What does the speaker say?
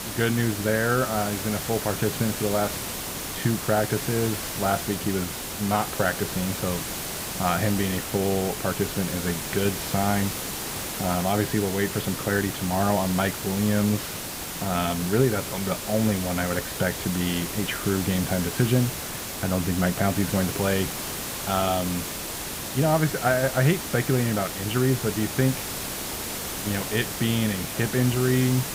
good news there. Uh, he's been a full participant for the last two practices. Last week he was not practicing. So uh, him being a full participant is a good sign. Um, obviously, we'll wait for some clarity tomorrow on Mike Williams. Um really that's on the only one I would expect to be a true game time decision. I don't think Mike Pouncey is going to play. Um you know obviously I, I hate speculating about injuries, but do you think you know it being a hip injury